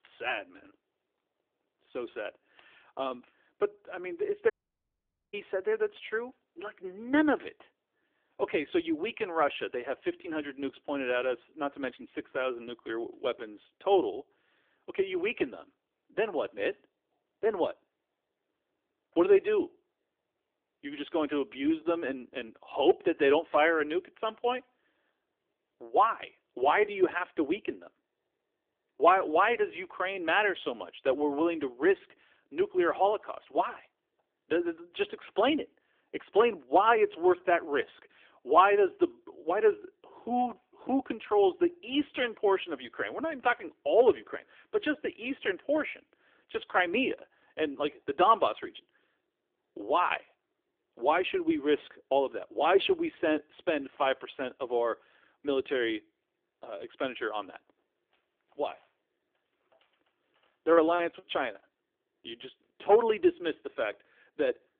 Sad, man. So sad. um But I mean, is there he said there that's true? Like none of it. Okay, so you weaken Russia. They have 1,500 nukes pointed at us, not to mention 6,000 nuclear w- weapons total. Okay, you weaken them. Then what, Mitt? Then what? What do they do? You're just going to abuse them and and hope that they don't fire a nuke at some point? Why? Why do you have to weaken them? Why why does Ukraine matter so much that we're willing to risk nuclear holocaust? Why? D- d- just explain it. Explain why it's worth that risk. Why does the why does who who controls the eastern portion of Ukraine? We're not even talking all of Ukraine, but just the eastern portion, just Crimea and like the Donbass region. Why? Why should we risk all of that? Why should we set, spend five percent of our Military uh, expenditure on that. Why? Their alliance with China. You just totally dismiss the fact that